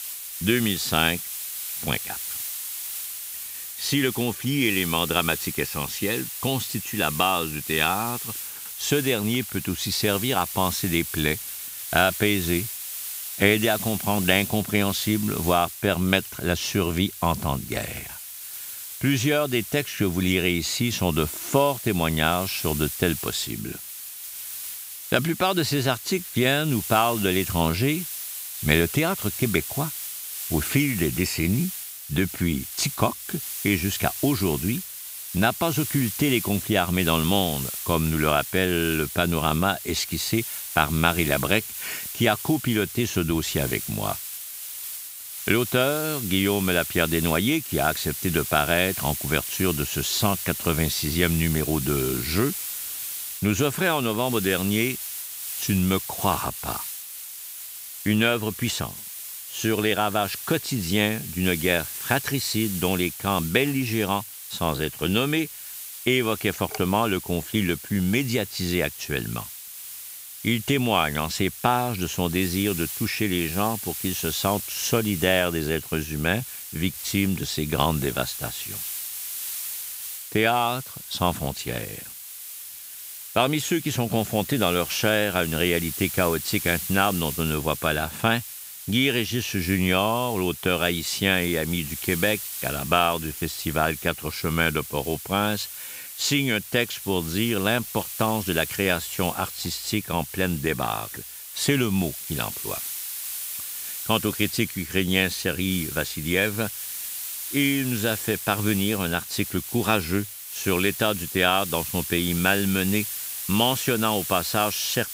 2005.4. Si le conflit, élément dramatique essentiel, constitue la base du théâtre, ce dernier peut aussi servir à penser des plaies, à apaiser, aider à comprendre l'incompréhensible, voire permettre la survie en temps de guerre. Plusieurs des textes que vous lirez ici sont de forts témoignages sur de tels possibles. La plupart de ces articles viennent ou parlent de l'étranger. Mais le théâtre québécois, au fil des décennies, depuis Ticoque et jusqu'à aujourd'hui, n'a pas occulté les conflits armés dans le monde, comme nous le rappelle le panorama esquissé par Marie Labrec, qui a copiloté ce dossier avec moi. L'auteur, Guillaume Lapierre-Desnoyers, qui a accepté de paraître en couverture de ce 186e numéro de Jeux, nous offrait en novembre dernier Tu ne me croiras pas. Une œuvre puissante sur les ravages quotidiens d'une guerre fratricide dont les camps belligérants, sans être nommés, évoquaient fortement le conflit le plus médiatisé actuellement. Il témoigne en ses pages de son désir de toucher les gens pour qu'ils se sentent solidaires des êtres humains victimes de ces grandes dévastations. Théâtre sans frontières. Parmi ceux qui sont confrontés dans leur chair à une réalité chaotique intenable dont on ne voit pas la fin, Guy Régis Junior, l'auteur haïtien et ami du Québec, à la barre du festival Quatre Chemins de Port-au-Prince, signe un texte pour dire l'importance de la création artistique en pleine débâcle. C'est le mot qu'il emploie. Quant au critique ukrainien Seri Vassiliev, il nous a fait parvenir un article courageux. Sur l'état du théâtre dans son pays malmené, mentionnant au passage